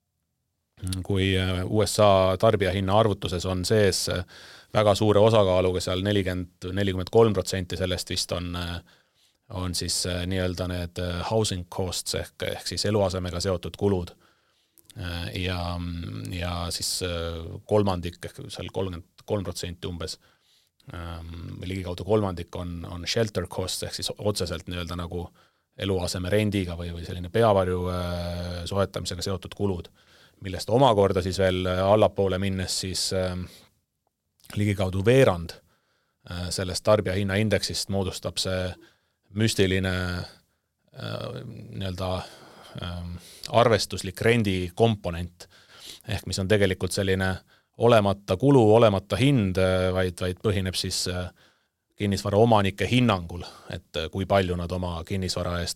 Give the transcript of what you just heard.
kui USA tarbijahinna arvutuses on sees väga suure osakaaluga , seal nelikümmend , nelikümmend kolm protsenti sellest vist on , on siis nii-öelda need housing costs ehk , ehk siis eluasemega seotud kulud , ja , ja siis kolmandik seal , seal kolmkümmend , kolm protsenti umbes , ligikaudu kolmandik on , on sheltered costs ehk siis otseselt nii-öelda nagu eluaseme rendiga või , või selline peavarju soetamisega seotud kulud , millest omakorda siis veel allapoole minnes , siis äh, ligikaudu veerand äh, sellest tarbijahinna indeksist moodustab see müstiline äh, nii-öelda äh, arvestuslik rendikomponent . ehk mis on tegelikult selline olemata kulu , olemata hind , vaid , vaid põhineb siis äh, kinnisvaraomanike hinnangul , et kui palju nad oma kinnisvara